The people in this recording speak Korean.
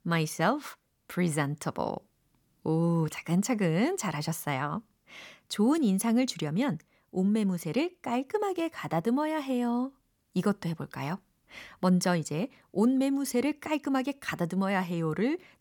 myself presentable. 오, 차근차근 잘하셨어요. 좋은 인상을 주려면 온메무새를 깔끔하게 가다듬어야 해요. 이것도 해볼까요? 먼저 이제 온메무새를 깔끔하게 가다듬어야 해요를